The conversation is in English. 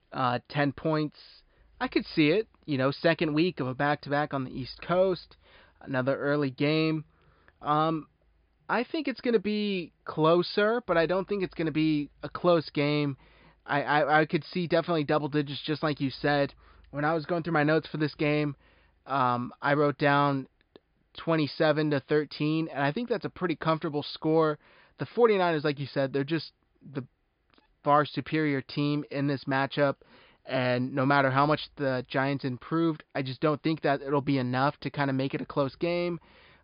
uh 10 points i could see it you know second week of a back-to-back on the east coast another early game um I think it's going to be closer, but I don't think it's going to be a close game. I, I, I could see definitely double digits, just like you said. When I was going through my notes for this game, um, I wrote down 27 to 13, and I think that's a pretty comfortable score. The 49ers, like you said, they're just the far superior team in this matchup. And no matter how much the Giants improved, I just don't think that it'll be enough to kind of make it a close game.